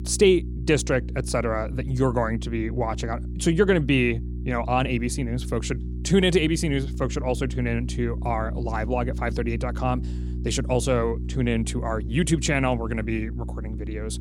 state, district, etc., that you're going to be watching on? So you're going to be, you know, on ABC News. Folks should tune into ABC News. Folks should also tune into our live blog at 538.com. They should also tune into our YouTube channel. We're going to be recording videos